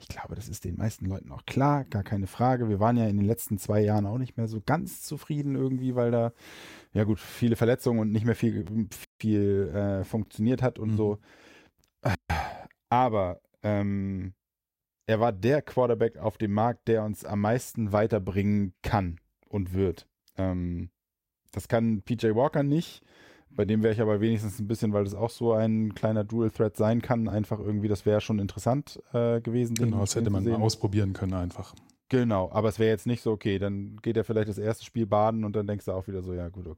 glaube das ist den meisten leuten auch klar gar keine frage wir waren ja in den letzten zwei jahren auch nicht mehr so ganz zufrieden irgendwie weil da ja gut viele verletzungen und nicht mehr viel viel äh, funktioniert hat und mhm. so aber ähm, er war der quarterback auf dem markt der uns am meisten weiterbringen kann und wird ähm, das kann PJ Walker nicht. Bei dem wäre ich aber wenigstens ein bisschen, weil das auch so ein kleiner Dual-Thread sein kann, einfach irgendwie, das wäre schon interessant äh, gewesen. Den, genau, das den hätte man mal ausprobieren können, einfach. Genau, aber es wäre jetzt nicht so okay. Dann geht er vielleicht das erste Spiel baden und dann denkst du auch wieder so: ja, gut,